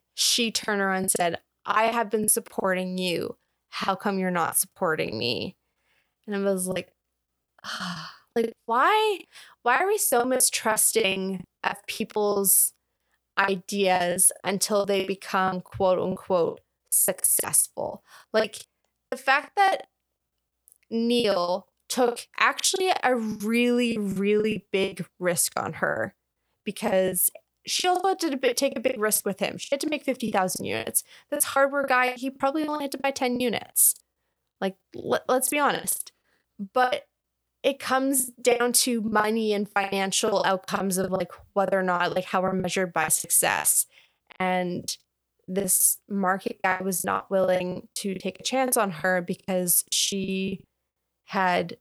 she turned around and said, I have been supporting you. How come you're not supporting me? And it was like, like why why are we so mistrusting of people's ideas until they become quote unquote successful like the fact that neil took actually a really really big risk on her because she also had to take a big risk with him she had to make 50000 units this hardware guy he probably only had to buy 10 units like let's be honest but it comes down to money and financial outcomes of like whether or not, like how we're measured by success. And this market guy was not willing to take a chance on her because she had